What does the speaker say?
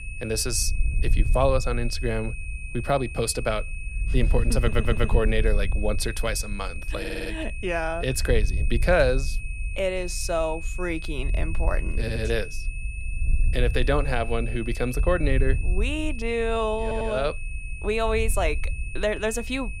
And this is, if you follow us on Instagram, we probably post about the importance of a coordinator like once or twice a month. Like, yeah. It's crazy because. It is so freaking important. It is. And if they don't have one, who becomes a coordinator? We do. Yep. We always like, there, there's a few